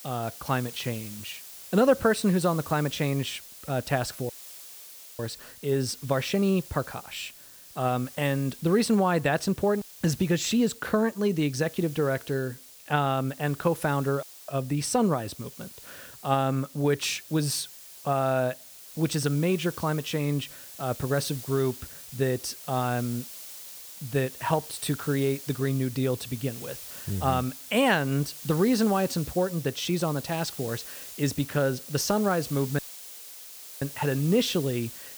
uh, climate change. Another person who's on the climate change uh, task force is Varshini Parkash, um, and the reason why that's important is because she is currently the executive director. Um, and co-founder of the Sunrise Movement, um, which was uh, which is a major climate change uh, progressive group that um, that helped to create the Green New Deal to begin with. Mm-hmm. Um, and the reason why it's important that she's on the task force is because the Sunrise Movement had initially